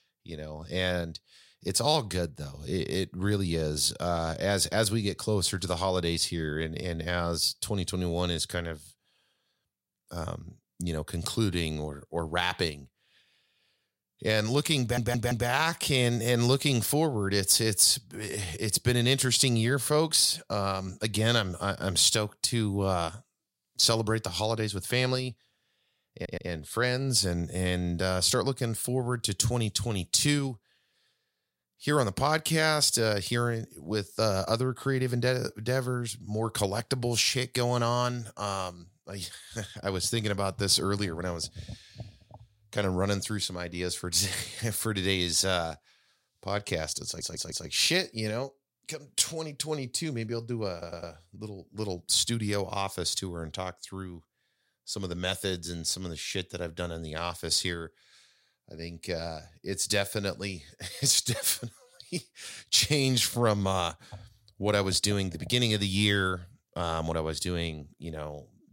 you know and it's all good though it, it really is uh as as we get closer to the holidays here and and as 2021 is kind of um, you know, concluding or, or wrapping and looking back and, and looking forward, it's, it's, it's been an interesting year, folks. Um, again, I'm, I'm stoked to, uh, celebrate the holidays with family and friends and, and, uh, start looking forward to 2022 here on the podcast, uh, here in, with, uh, other creative endeavors, more collectible shit going on. Um, I, I was thinking about this earlier when I was kind of running through some ideas for today, for today's uh, podcast. It's like shit, you know. Come twenty twenty two, maybe I'll do a little little studio office tour and talk through some of the methods and some of the shit that I've done in the office here. I think uh, it's definitely it's definitely changed from uh, what I was doing the beginning of the year. Um, what I was doing, you know.